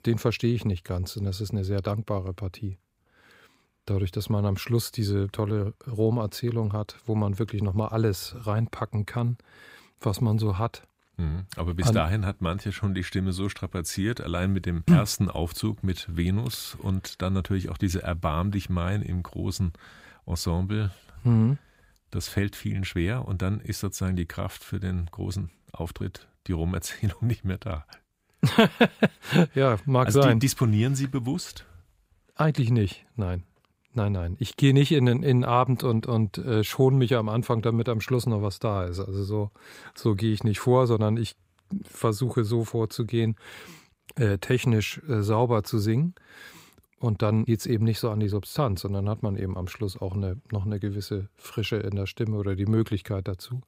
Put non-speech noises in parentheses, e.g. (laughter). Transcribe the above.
den verstehe ich nicht ganz. Und das ist eine sehr dankbare Partie. Dadurch, dass man am Schluss diese tolle Rom-Erzählung hat, wo man wirklich nochmal alles reinpacken kann, was man so hat. Mhm. Aber bis An- dahin hat manche schon die Stimme so strapaziert, allein mit dem ersten Aufzug mit Venus und dann natürlich auch diese Erbarm dich mein im großen Ensemble. Mhm. Das fällt vielen schwer und dann ist sozusagen die Kraft für den großen Auftritt, die Romerzählung, nicht mehr da. (laughs) ja, mag also sein. Die, disponieren Sie bewusst? Eigentlich nicht, nein. Nein, nein. Ich gehe nicht in den, in den Abend und, und äh, schon mich am Anfang, damit am Schluss noch was da ist. Also so, so gehe ich nicht vor, sondern ich versuche so vorzugehen, äh, technisch äh, sauber zu singen. Und dann geht es eben nicht so an die Substanz, sondern hat man eben am Schluss auch eine, noch eine gewisse Frische in der Stimme oder die Möglichkeit dazu.